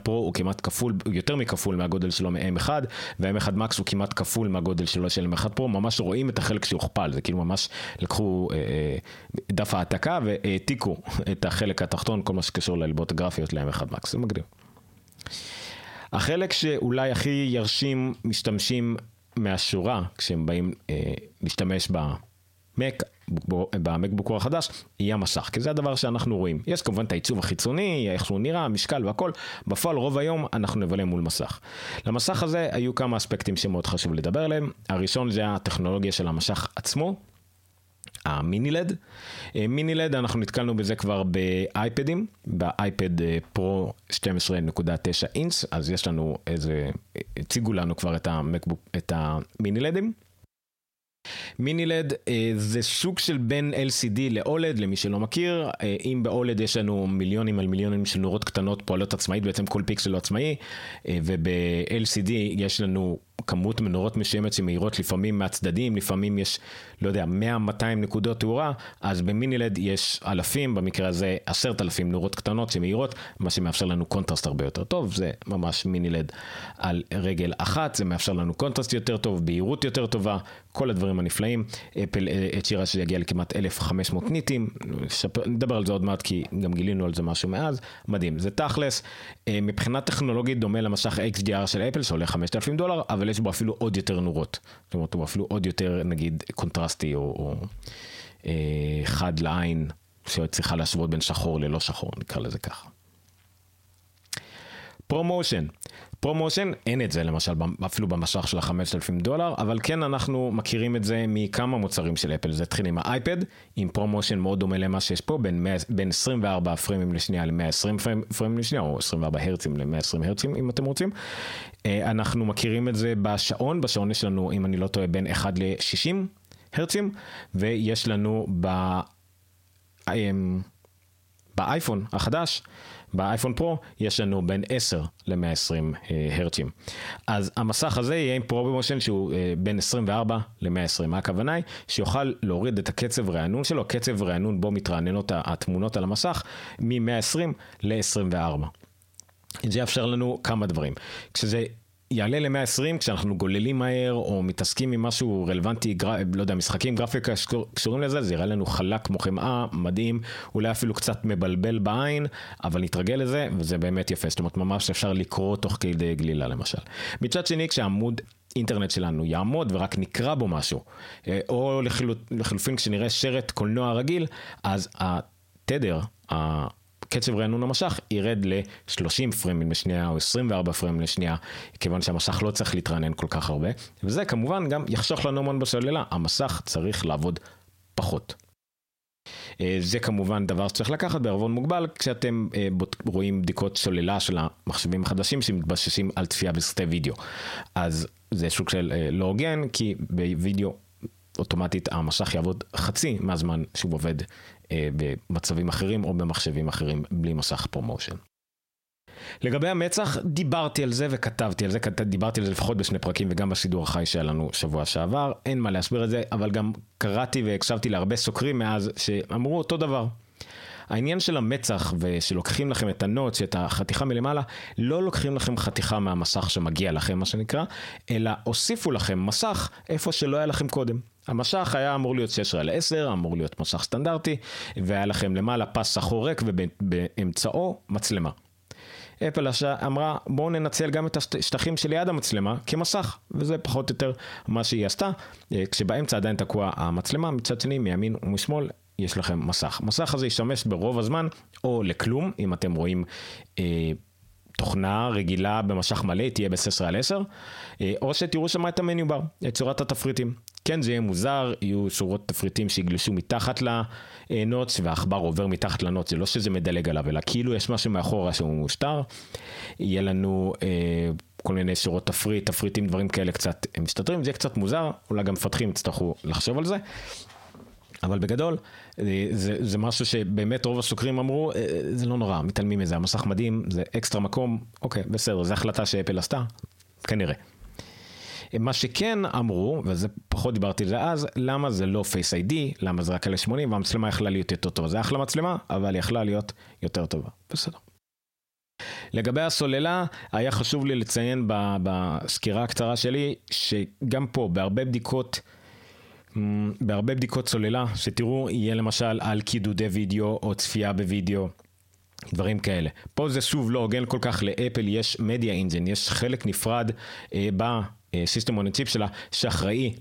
פרו הוא כמעט כפול הוא יותר מכפול מהגודל שלו מ-M1 וה-M1 מקס הוא כמעט כפול מהגודל שלו של M1 פרו ממש רואים את החלק שהוכפל זה כאילו ממש לקחו uh, uh, דף העתקה והעתיקו את החלק התחתון כל מה שקשור לליבות הגרפיות ל-M1 מקס. זה מגדיר. החלק שאולי הכי ירשים משתמשים מהשורה כשהם באים להשתמש uh, ב במק... במקבוקו ב- החדש יהיה מסך כי זה הדבר שאנחנו רואים יש כמובן את העיצוב החיצוני איך שהוא נראה המשקל והכל בפועל רוב היום אנחנו נבלה מול מסך. למסך הזה היו כמה אספקטים שמאוד חשוב לדבר עליהם הראשון זה הטכנולוגיה של המשך עצמו. המיני-לד. מיני-לד אנחנו נתקלנו בזה כבר באייפדים באייפד פרו 12.9 אינץ אז יש לנו איזה הציגו לנו כבר את המקבוק את המיני-לדים. מיני-לד זה שוק של בין lcd ל-oled למי שלא מכיר אם ב-oled יש לנו מיליונים על מיליונים של נורות קטנות פועלות עצמאית בעצם כל פיקסל עצמאי. וב-lcd יש לנו כמות מנורות מסוימת שמהירות לפעמים מהצדדים לפעמים יש לא יודע 100 200 נקודות תאורה אז במיני-לד יש אלפים במקרה הזה 10,000 נורות קטנות שמהירות מה שמאפשר לנו קונטרסט הרבה יותר טוב זה ממש מיני-לד על רגל אחת זה מאפשר לנו קונטרסט יותר טוב בהירות יותר טובה. כל הדברים הנפלאים אפל הצהירה אה, שזה יגיע לכמעט 1500 ניטים שפ, נדבר על זה עוד מעט כי גם גילינו על זה משהו מאז מדהים זה תכלס אה, מבחינה טכנולוגית דומה למשך xdr של אפל שעולה 5000 דולר אבל יש בו אפילו עוד יותר נורות. זאת אומרת הוא אפילו עוד יותר נגיד קונטרסטי או, או אה, חד לעין שצריכה להשוות בין שחור ללא שחור נקרא לזה ככה. פרומושן. פרומושן אין את זה למשל אפילו במשך של החמשת אלפים דולר אבל כן אנחנו מכירים את זה מכמה מוצרים של אפל זה התחיל עם האייפד עם פרומושן מאוד דומה למה שיש פה בין, 100, בין 24 פרימים לשנייה ל-120 פרימים לשנייה או 24 הרצים ל-120 הרצים אם אתם רוצים. אנחנו מכירים את זה בשעון בשעון יש לנו אם אני לא טועה בין 1 ל-60 הרצים ויש לנו ב... באייפון החדש, באייפון פרו יש לנו בין 10. ל-120 uh, הרצ'ים. אז המסך הזה יהיה עם פרובי מושן שהוא uh, בין 24 ל-120. מה הכוונה? היא שיוכל להוריד את הקצב רענון שלו, קצב רענון בו מתרעננות התמונות על המסך, מ-120 ל-24. זה יאפשר לנו כמה דברים. כשזה... יעלה ל-120 כשאנחנו גוללים מהר או מתעסקים עם משהו רלוונטי, גרא, לא יודע, משחקים, גרפיקה, שקשורים לזה, זה יראה לנו חלק כמו חמאה, מדהים, אולי אפילו קצת מבלבל בעין, אבל נתרגל לזה, וזה באמת יפה. זאת אומרת, ממש אפשר לקרוא תוך כדי גלילה, למשל. מצד שני, כשעמוד אינטרנט שלנו יעמוד ורק נקרא בו משהו, או לחילופין כשנראה שרת קולנוע רגיל, אז התדר, קצב רענון המשך ירד ל-30 פרמייל לשנייה או 24 פרמייל לשנייה, כיוון שהמשך לא צריך להתרענן כל כך הרבה, וזה כמובן גם יחשוך לנו המון בשוללה, המשך צריך לעבוד פחות. זה כמובן דבר שצריך לקחת בערבון מוגבל כשאתם אה, ב- רואים בדיקות שוללה של המחשבים החדשים שמתבששים על תפייה בסרטי וידאו. אז זה שוק של אה, לא הוגן כי בוידאו אוטומטית המשך יעבוד חצי מהזמן שהוא עובד. במצבים אחרים או במחשבים אחרים בלי מסך פרומושן. לגבי המצח, דיברתי על זה וכתבתי על זה, דיברתי על זה לפחות בשני פרקים וגם בשידור החי שהיה לנו שבוע שעבר, אין מה להסביר את זה, אבל גם קראתי והקשבתי להרבה סוקרים מאז שאמרו אותו דבר. העניין של המצח ושלוקחים לכם את הנוץ את החתיכה מלמעלה, לא לוקחים לכם חתיכה מהמסך שמגיע לכם, מה שנקרא, אלא הוסיפו לכם מסך איפה שלא היה לכם קודם. המשך היה אמור להיות 6 על 10, אמור להיות משך סטנדרטי, והיה לכם למעלה פס סחור ריק ובאמצעו מצלמה. אפל אמרה, בואו ננצל גם את השטחים שליד המצלמה כמסך, וזה פחות או יותר מה שהיא עשתה, כשבאמצע עדיין תקועה המצלמה, מצד שני, מימין ומשמאל, יש לכם מסך. מסך הזה ישמש ברוב הזמן, או לכלום, אם אתם רואים אה, תוכנה רגילה במשך מלא, תהיה ב-6 על 10, אה, או שתראו שם את המניובר, את צורת התפריטים. כן זה יהיה מוזר יהיו שורות תפריטים שיגלשו מתחת לנוץ ועכבר עובר מתחת לנוץ זה לא שזה מדלג עליו אלא כאילו יש משהו מאחורה שהוא מושטר. יהיה לנו אה, כל מיני שורות תפריט תפריטים דברים כאלה קצת משתתרים זה יהיה קצת מוזר אולי גם מפתחים יצטרכו לחשוב על זה. אבל בגדול זה, זה, זה משהו שבאמת רוב הסוקרים אמרו זה לא נורא מתעלמים מזה המסך מדהים זה אקסטרה מקום אוקיי בסדר זה החלטה שאפל עשתה כנראה. מה שכן אמרו, וזה פחות דיברתי על זה אז, למה זה לא פייס Face די, למה זה רק על ה-80, והמצלמה יכלה להיות יותר טובה. זה אחלה מצלמה, אבל יכלה להיות יותר טובה. בסדר. לגבי הסוללה, היה חשוב לי לציין בסקירה הקצרה שלי, שגם פה, בהרבה בדיקות בהרבה בדיקות סוללה, שתראו, יהיה למשל על קידודי וידאו, או צפייה בוידאו, דברים כאלה. פה זה שוב לא הוגן כל כך לאפל, יש מדיה Engine, יש חלק נפרד אה, ב... סיסטמנו צ'יפ שלה שאחראי